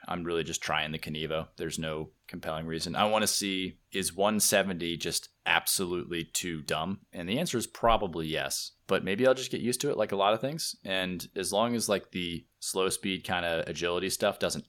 I'm really just trying the Kinevo. There's no compelling reason. I wanna see is one seventy just absolutely too dumb? And the answer is probably yes. But maybe I'll just get used to it like a lot of things. And as long as like the slow speed kinda of agility stuff doesn't